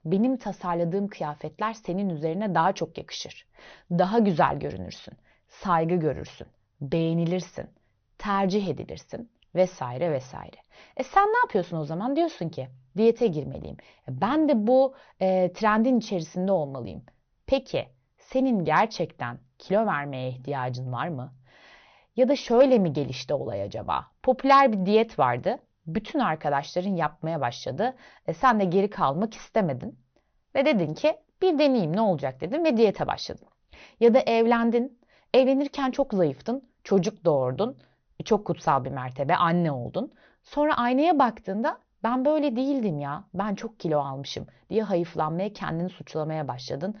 benim tasarladığım kıyafetler senin üzerine daha çok yakışır. Daha güzel görünürsün, saygı görürsün, beğenilirsin, tercih edilirsin vesaire vesaire. E sen ne yapıyorsun o zaman? Diyorsun ki diyete girmeliyim. Ben de bu e, trendin içerisinde olmalıyım. Peki senin gerçekten kilo vermeye ihtiyacın var mı? Ya da şöyle mi gelişti olay acaba? Popüler bir diyet vardı. Bütün arkadaşların yapmaya başladı. E sen de geri kalmak istemedin. Ve dedin ki bir deneyeyim ne olacak dedim ve diyete başladım. Ya da evlendin. Evlenirken çok zayıftın. Çocuk doğurdun. Çok kutsal bir mertebe anne oldun. Sonra aynaya baktığında ben böyle değildim ya. Ben çok kilo almışım diye hayıflanmaya kendini suçlamaya başladın.